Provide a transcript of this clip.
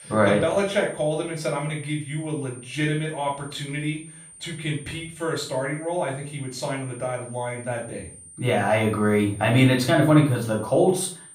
Right. If Belichick called him and said, "I'm going to give you a legitimate opportunity to compete for a starting role." I think he would sign on the dotted line that day. Yeah, I agree. I mean, it's kind of funny because the Colts